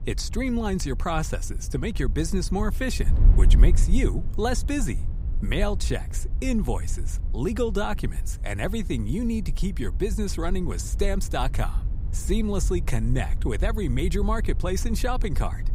It streamlines your processes to make your business more efficient, which makes you less busy. Mail checks, invoices, legal documents, and everything you need to keep your business running with Stamps.com seamlessly connect with every major marketplace and shopping cart.